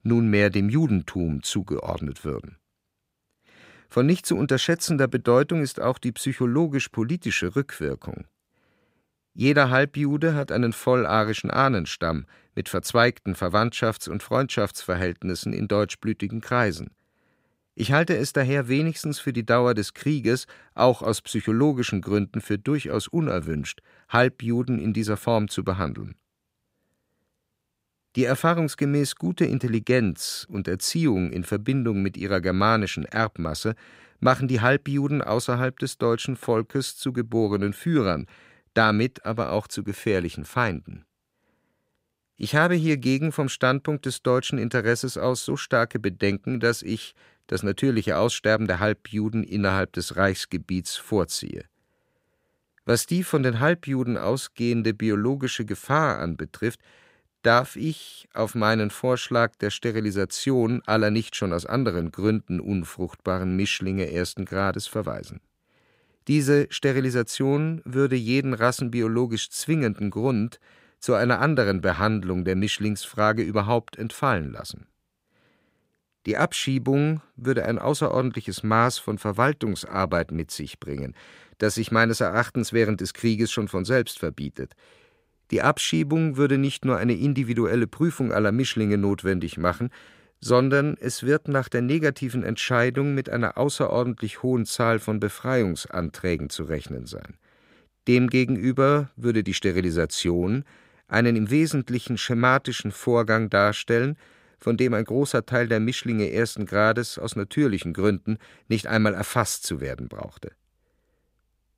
nunmehr dem Judentum zugeordnet würden. Von nicht zu unterschätzender Bedeutung ist auch die psychologisch politische Rückwirkung. Jeder Halbjude hat einen vollarischen Ahnenstamm mit verzweigten Verwandtschafts- und Freundschaftsverhältnissen in deutschblütigen Kreisen. Ich halte es daher wenigstens für die Dauer des Krieges, auch aus psychologischen Gründen, für durchaus unerwünscht, Halbjuden in dieser Form zu behandeln. Die erfahrungsgemäß gute Intelligenz und Erziehung in Verbindung mit ihrer germanischen Erbmasse machen die Halbjuden außerhalb des deutschen Volkes zu geborenen Führern, damit aber auch zu gefährlichen Feinden. Ich habe hiergegen vom Standpunkt des deutschen Interesses aus so starke Bedenken, dass ich das natürliche Aussterben der Halbjuden innerhalb des Reichsgebiets vorziehe. Was die von den Halbjuden ausgehende biologische Gefahr anbetrifft, darf ich auf meinen Vorschlag der Sterilisation aller nicht schon aus anderen Gründen unfruchtbaren Mischlinge ersten Grades verweisen. Diese Sterilisation würde jeden rassenbiologisch zwingenden Grund zu einer anderen Behandlung der Mischlingsfrage überhaupt entfallen lassen. Die Abschiebung würde ein außerordentliches Maß von Verwaltungsarbeit mit sich bringen, das sich meines Erachtens während des Krieges schon von selbst verbietet, die Abschiebung würde nicht nur eine individuelle Prüfung aller Mischlinge notwendig machen, sondern es wird nach der negativen Entscheidung mit einer außerordentlich hohen Zahl von Befreiungsanträgen zu rechnen sein. Demgegenüber würde die Sterilisation einen im Wesentlichen schematischen Vorgang darstellen, von dem ein großer Teil der Mischlinge ersten Grades aus natürlichen Gründen nicht einmal erfasst zu werden brauchte.